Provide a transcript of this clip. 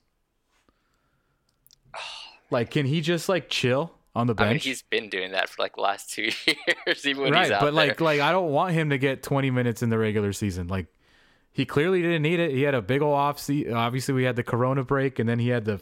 oh, like can he just like chill on the bench, I mean, he's been doing that for like the last two years. even when Right, he's out but there. like, like I don't want him to get twenty minutes in the regular season. Like, he clearly didn't need it. He had a big old off season. Obviously, we had the Corona break, and then he had the